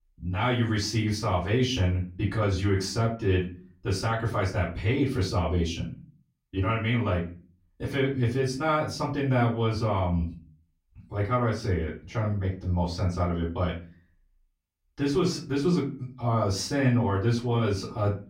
now you receive salvation because you accepted. The sacrifice that paid for salvation, you know what I mean? Like, if it, if it's not something that was, um, like how do I say it? I'm trying to make the most sense out of it, but this was this was a, a sin, or this was a